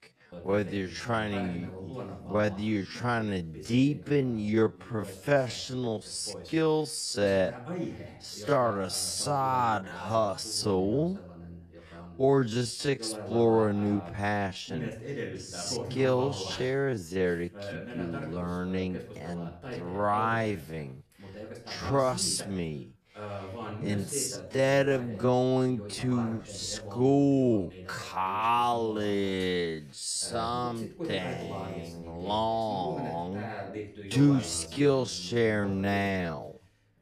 Whether you're trying to, you're trying to deepen your professional skill set, start a side hustle. Or just explore a new passion. Skillshare is there to keep you learning and thriving. Trust me, instead of going to school, college, something long, do Skillshare now.